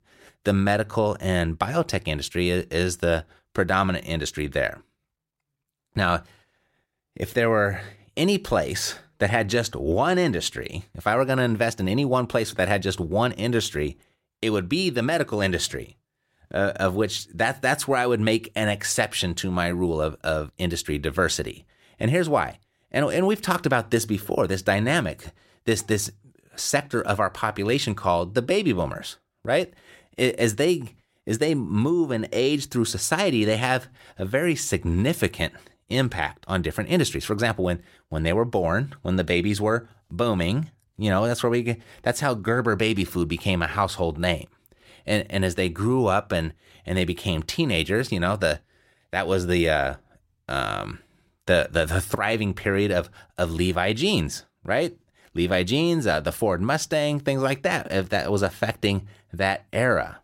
The medical and biotech industry is the predominant industry there now if there were any place that had just one industry if i were going to invest in any one place that had just one industry it would be the medical industry uh, of which that, that's where i would make an exception to my rule of, of industry diversity and here's why and, and we've talked about this before this dynamic this this sector of our population called the baby boomers right as they as they move and age through society, they have a very significant impact on different industries. For example, when, when they were born, when the babies were booming, you know that's where we, that's how Gerber baby food became a household name. And, and as they grew up and, and they became teenagers, you know the, that was the, uh, um, the, the, the thriving period of of Levi jeans, right? Levi jeans, uh, the Ford Mustang, things like that. If that was affecting that era.